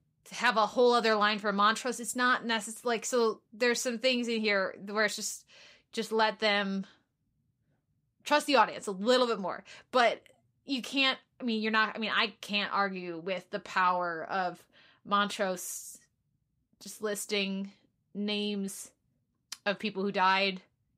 have a whole other line for Montrose. It's not necessary, like, so there's some things in here where it's just, just let them trust the audience a little bit more. But you can't, I mean, you're not, I mean, I can't argue with the power of Montrose just listing names of people who died